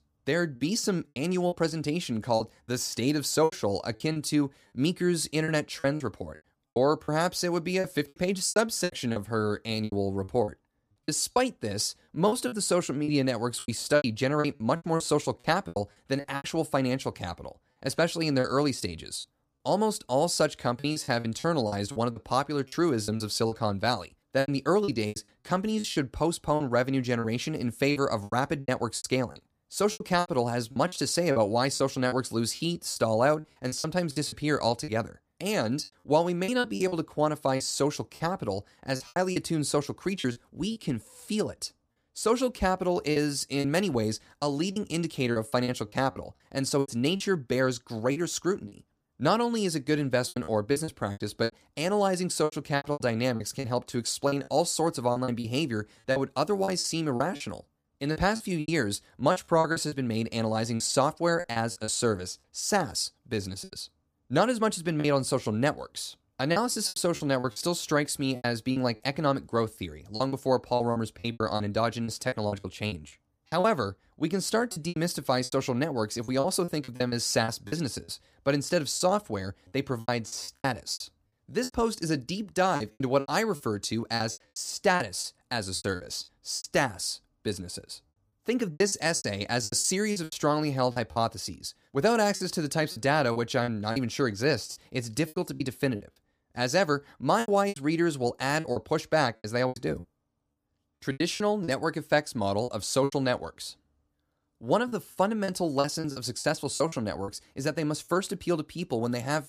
There'd be some annual presentation called The State of Social, akin to Meeker's Internet Trends Report. Or perhaps it would be a 50 page subsection of her annual report. Despite this, most of the social media networks we study generate much more social capital than actual financial capital, especially in their early stages. Almost all such companies have internalized one of the popular truisms of Silicon Valley that in the early days, companies should postpone revenue generation in favor of rapid network scaling. Social capital has much to say about why social networks lose heat, stall out, and sometimes disappear altogether. And, while we may not be able to quantify social capital as highly attuned social creatures, we can feel it. Social capital is, in many ways, a leading indicator of financial capital, and so its nature bears greater scrutiny. Not only is it good investment or business practice, but analyzing social capital dynamics can help to explain all sorts of online behavior that would otherwise seem irrational. In the past few years, much progress has been made analyzing software as a service (SaaS) businesses. Not as much has been made on social networks. Analysis of social networks still strikes me as being like economic growth theory, long before Paul Romer's paper on endogenous technological change. However, we can start to demystify social networks if we also think of them as SaaS businesses, but instead of software, they provide status. This post is a deep dive into what I refer to as status as a service (StaaS). Businesses. Think of this essay as a series of strongly held hypotheses. Without access to the types of data, which I'm not even sure exists, it's difficult to be definitive. As ever, my wise readers will add or push back as they always do. Traditional network effects model of social networks. One of the fundamental lessons of successful social networks is that they must first appeal to people when they have